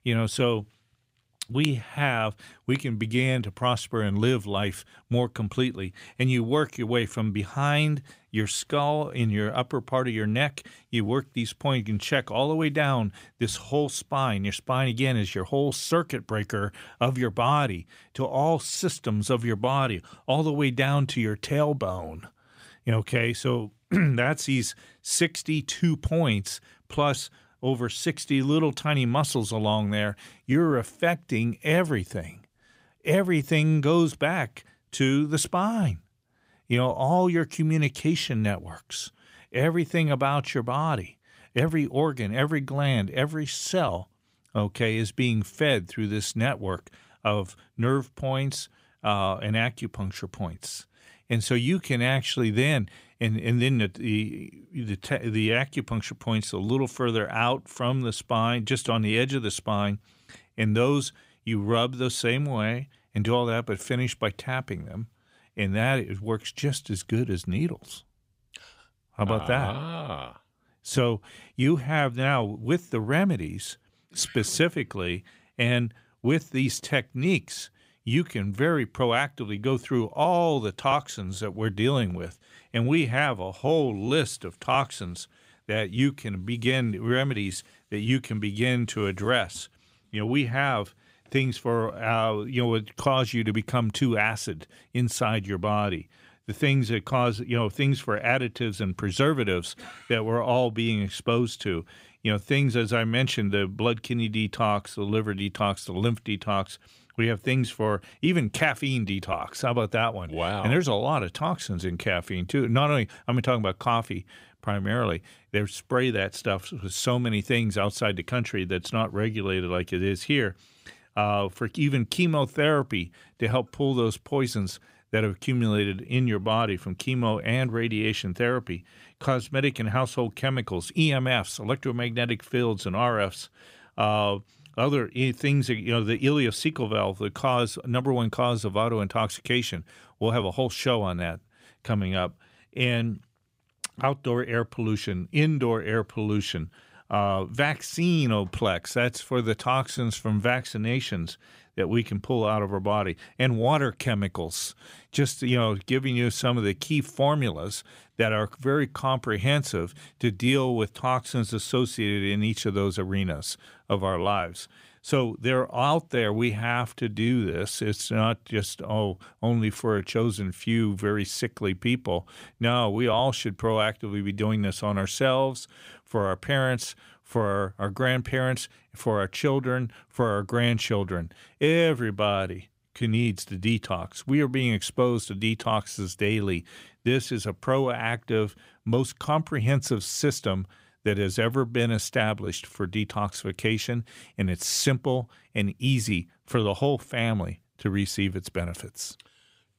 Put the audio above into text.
You know, so... We have, we can begin to prosper and live life more completely. And you work your way from behind your skull in your upper part of your neck. You work these points and check all the way down this whole spine. Your spine, again, is your whole circuit breaker of your body to all systems of your body, all the way down to your tailbone. Okay, so that's these 62 points plus. Over 60 little tiny muscles along there, you're affecting everything. Everything goes back to the spine. You know, all your communication networks, everything about your body, every organ, every gland, every cell, okay, is being fed through this network of nerve points uh, and acupuncture points and so you can actually then and, and then the, the, the, te- the acupuncture points a little further out from the spine just on the edge of the spine and those you rub the same way and do all that but finish by tapping them and that it works just as good as needles how about uh-huh. that so you have now with the remedies specifically sure. and with these techniques you can very proactively go through all the toxins that we're dealing with. And we have a whole list of toxins that you can begin remedies that you can begin to address. You know, we have things for uh, you know what cause you to become too acid inside your body. The things that cause you know, things for additives and preservatives that we're all being exposed to. You know, things as I mentioned, the blood kidney detox, the liver detox, the lymph detox we have things for even caffeine detox. How about that one? Wow. And there's a lot of toxins in caffeine, too. Not only, I'm talking about coffee primarily, they spray that stuff with so many things outside the country that's not regulated like it is here. Uh, for even chemotherapy to help pull those poisons that have accumulated in your body from chemo and radiation therapy, cosmetic and household chemicals, EMFs, electromagnetic fields, and RFs. Uh, other things, you know, the ileocecal valve, the cause, number one cause of auto intoxication. We'll have a whole show on that coming up. And outdoor air pollution, indoor air pollution. Uh, Vaccineoplex—that's for the toxins from vaccinations that we can pull out of our body—and water chemicals. Just you know, giving you some of the key formulas that are very comprehensive to deal with toxins associated in each of those arenas of our lives. So they're out there we have to do this. It's not just oh only for a chosen few very sickly people. No, we all should proactively be doing this on ourselves, for our parents, for our grandparents, for our children, for our grandchildren. Everybody can needs the detox. We are being exposed to detoxes daily. This is a proactive, most comprehensive system. That has ever been established for detoxification, and it's simple and easy for the whole family to receive its benefits.